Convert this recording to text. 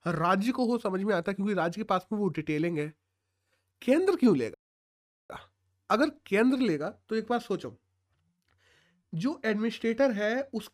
राज्य को हो समझ में आता है क्योंकि राज्य के पास में वो डिटेलिंग है केंद्र क्यों लेगा अगर केंद्र लेगा तो एक बार सोचो जो एडमिनिस्ट्रेटर है